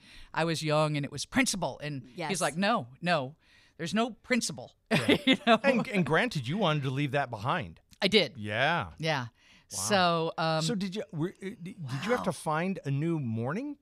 i was young and it was principal and yes. he's like no no there's no principle yeah. you know? and, and granted you wanted to leave that behind i did yeah yeah Wow. So, um, so did you were, did, wow. did you have to find a new morning